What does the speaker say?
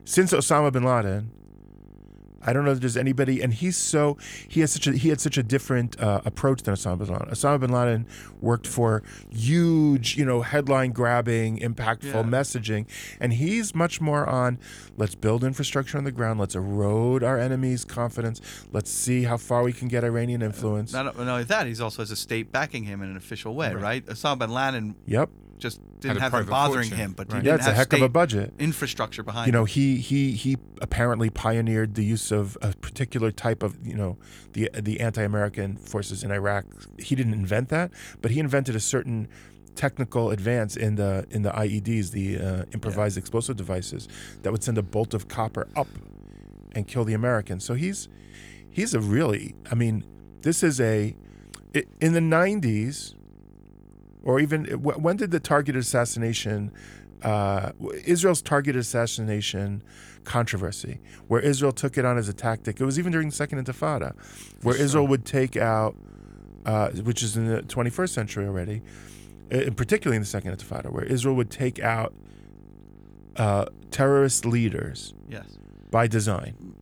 since Osama bin Laden. I don't know if there's anybody, and he's so he has such a he had such a different uh, approach than Osama bin Laden. Osama bin Laden worked for huge, you know, headline grabbing, impactful yeah. messaging, and he's much more on let's build infrastructure on the ground, let's erode our enemies' confidence, let's see how far we can get Iranian influence. Not only that, he's also has a state backing him in an official way, right? right? Osama bin Laden. Yep. Didn't have him bothering fortune. him, but that's right. yeah, a heck state of a budget. Infrastructure behind. You him. know, he he he apparently pioneered the use of a particular type of you know the the anti American forces in Iraq. He didn't invent that, but he invented a certain technical advance in the in the IEDs, the uh, improvised explosive yeah. devices that would send a bolt of copper up and kill the Americans. So he's he's a really. I mean, this is a it, in the nineties or even when did the targeted assassination uh, israel's targeted assassination controversy where israel took it on as a tactic it was even during the second intifada where That's israel sure. would take out uh, which is in the 21st century already and particularly in the second intifada where israel would take out uh, terrorist leaders yes by design,